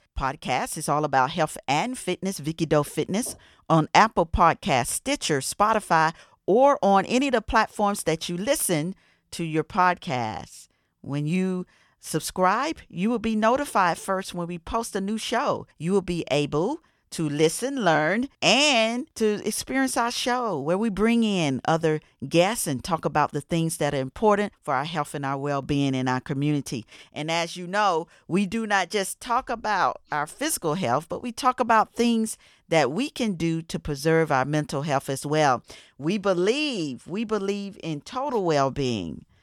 podcast. It's all about health and fitness, Vicky Doe Fitness on Apple Podcast, Stitcher, Spotify or on any of the platforms that you listen to your podcasts. When you subscribe, you will be notified first when we post a new show. You will be able to listen, learn, and to experience our show, where we bring in other guests and talk about the things that are important for our health and our well being in our community. And as you know, we do not just talk about our physical health, but we talk about things that we can do to preserve our mental health as well. We believe, we believe in total well being,